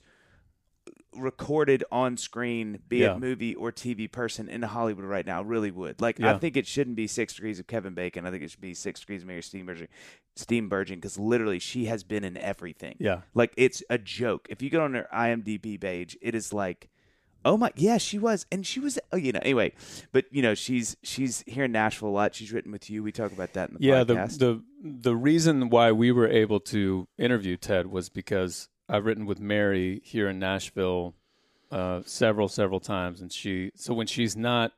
recorded on screen, be it yeah. movie or TV person in Hollywood right now. Really would like yeah. I think it shouldn't be six degrees of Kevin Bacon. I think it should be six degrees of Mary Steam because literally she has been in everything. Yeah, like it's a joke. If you go on her IMDb page, it is like, oh my, yeah, she was and she was. Oh, you know, anyway, but you know, she's she's here in Nashville a lot. She's written with you. We talk about that in the yeah podcast. the, the- the reason why we were able to interview Ted was because I've written with Mary here in Nashville uh, several, several times, and she. So when she's not